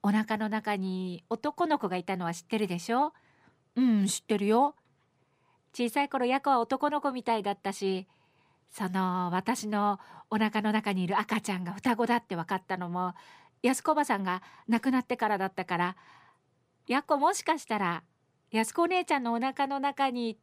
お腹の中に男の子がいたのは知ってるでしょうん知ってるよ小さい頃やこは男の子みたいだったしその私のお腹の中にいる赤ちゃんが双子だって分かったのもやすこばさんが亡くなってからだったからやっこもしかしたら安子お姉ちゃんのお腹の中にい